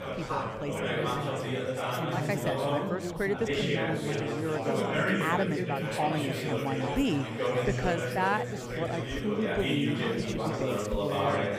people, places, and things. And like I said, when I first created this community almost a year ago, I was adamant about calling it MYOB because that is what I truly believed it should be based where